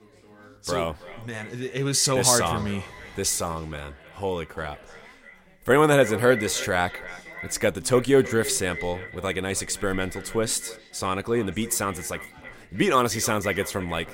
bro See, man it, it was so this hard song, for me this song man holy crap for anyone that hasn't heard this track it's got the tokyo drift sample with like a nice experimental twist sonically and the beat sounds it's like the beat honestly sounds like it's from like